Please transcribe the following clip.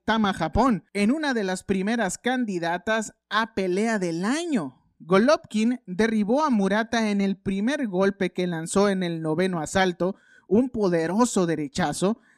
Japón, en una de las primeras candidatas a pelea del año. Golovkin derribó a Murata en el primer golpe que lanzó en el noveno asalto, un poderoso derechazo,